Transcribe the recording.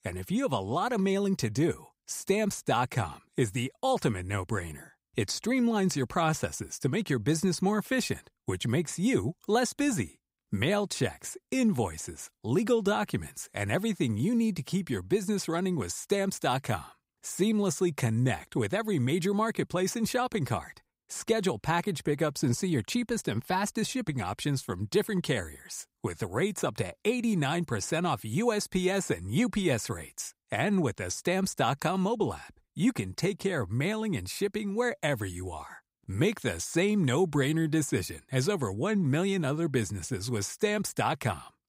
And if you have a lot of mailing to do, Stamps.com is the ultimate no brainer. It streamlines your processes to make your business more efficient, which makes you less busy. Mail checks, invoices, legal documents, and everything you need to keep your business running with Stamps.com seamlessly connect with every major marketplace and shopping cart. Schedule package pickups and see your cheapest and fastest shipping options from different carriers with rates up to 89% off USPS and UPS rates. And with the stamps.com mobile app, you can take care of mailing and shipping wherever you are. Make the same no-brainer decision as over 1 million other businesses with stamps.com.